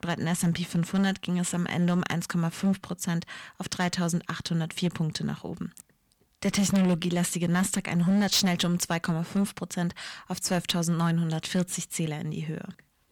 S&P 500 ging es am Ende um 1,5 Prozent auf 3.804 Punkte nach oben. Der technologielastige Nasdaq 100 schnellte um 2,5 Prozent auf 12.940 Zähler in die Höhe.